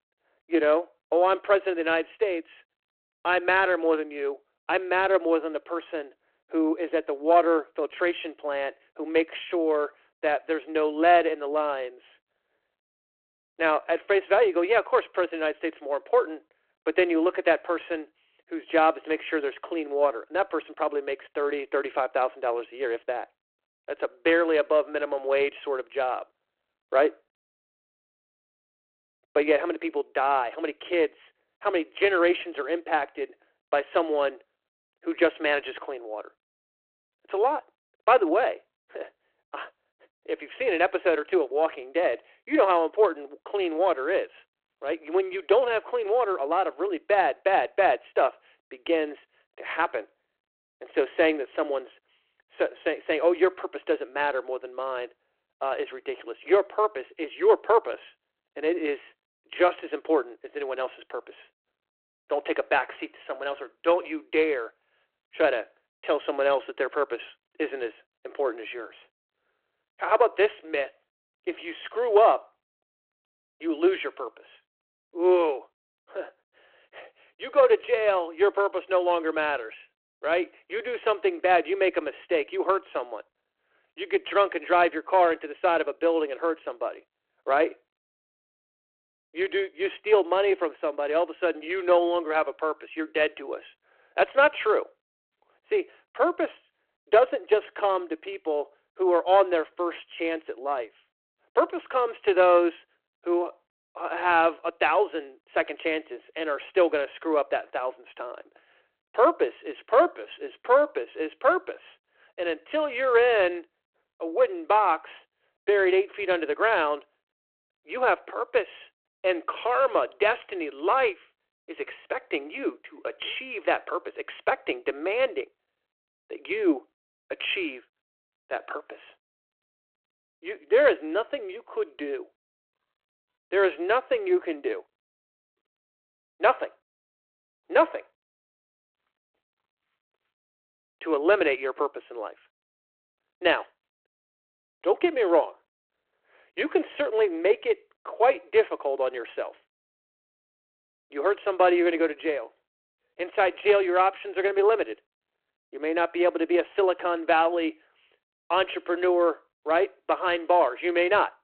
you know? Oh, I'm president of the United States. I matter more than you. I matter more than the person who is at the water filtration plant who makes sure that there's no lead in the lines. Now, at face value, you go, yeah, of course, President of the United States is more important, but then you look at that person whose job is to make sure there's clean water. And that person probably makes 30000 $35,000 a year, if that. That's a barely above minimum wage sort of job, right? But yet, how many people die? How many kids? How many generations are impacted by someone? Who just manages clean water? It's a lot. By the way, if you've seen an episode or two of Walking Dead, you know how important clean water is, right? When you don't have clean water, a lot of really bad, bad, bad stuff begins to happen. And so saying that someone's saying, oh, your purpose doesn't matter more than mine uh, is ridiculous. Your purpose is your purpose, and it is just as important as anyone else's purpose. Don't take a back seat to someone else, or don't you dare try to tell someone else that their purpose isn't as important as yours how about this myth if you screw up you lose your purpose ooh you go to jail your purpose no longer matters right you do something bad you make a mistake you hurt someone you get drunk and drive your car into the side of a building and hurt somebody right you do you steal money from somebody all of a sudden you no longer have a purpose you're dead to us that's not true see purpose doesn't just come to people who are on their first chance at life. purpose comes to those who have a thousand second chances and are still going to screw up that thousandth time. purpose is purpose is purpose is purpose and until you're in a wooden box buried eight feet under the ground you have purpose and karma destiny life is expecting you to achieve that purpose expecting demanding that you achieve that purpose you there is nothing you could do there is nothing you can do nothing nothing to eliminate your purpose in life now don't get me wrong you can certainly make it quite difficult on yourself you hurt somebody, you're gonna to go to jail. Inside jail, your options are gonna be limited. You may not be able to be a Silicon Valley entrepreneur, right? Behind bars, you may not.